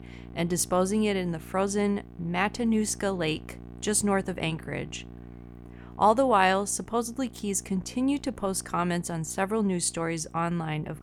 and disposing it in the frozen Matanuska Lake just north of Anchorage. All the while, supposedly, Keyes continued to post comments on several news stories online of